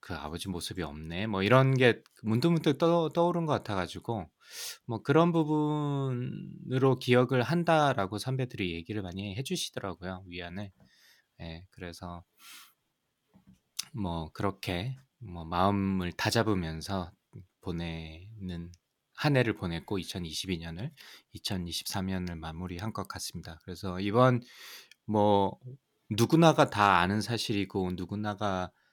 그 아버지 모습이 없네 뭐 이런게 문득문득 떠오른 것 같아 가지고 뭐 그런 부분으로 기억을 한다라고 선배들이 얘기를 많이 해주시더라고요 위안을 예 네, 그래서 뭐, 그렇게, 뭐, 마음을 다잡으면서 보내는 한 해를 보냈고, 2022년을, 2023년을 마무리한 것 같습니다. 그래서 이번, 뭐, 누구나가 다 아는 사실이고, 누구나가